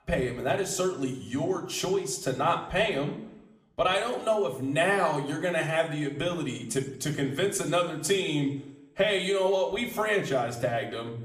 pay him, and that is certainly your choice to not pay him. But I don't know if now you're going to have the ability to, to convince another team, hey, you know what? We franchise tagged him.